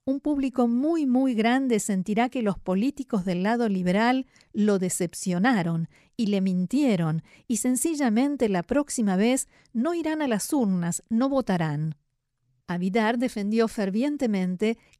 un público muy muy grande sentirá que los políticos del lado liberal lo decepcionaron y le mintieron y sencillamente la próxima vez no irán a las urnas, no votarán. Avidar defendió fervientemente